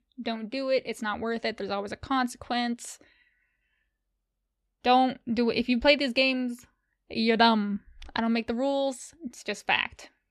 don't do it, it's not worth it, there's always a consequence. Don't do it. If you play these games, you're dumb. I don't make the rules, it's just fact.